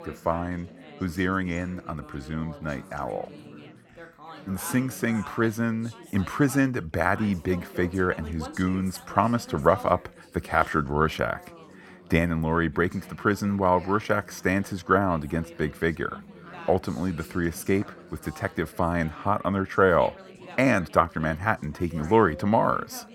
Fine, who's earing in on the presumed night owl. In Sing Sing prison, imprisoned baddie Big Figure and his goons promise to rough up the captured Rorschach. Dan and Lori break into the prison while Rorschach stands his ground against Big Figure. Ultimately, the three escape, with Detective Fine hot on their trail, and Dr. Manhattan taking Lori to Mars